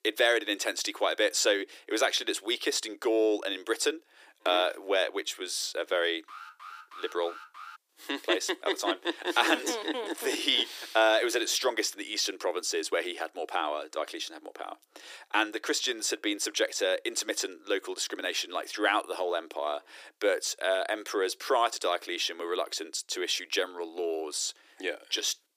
it varied in intensity quite a bit. So it was actually at its weakest in Gaul and in Britain, mm-hmm. uh, where which was a very liberal. Place at the time, and the uh, it was at its strongest in the eastern provinces where he had more power. Diocletian had more power, and the Christians had been subject to intermittent local discrimination, like throughout the whole empire. But uh emperors prior to Diocletian were reluctant to issue general laws, yeah, just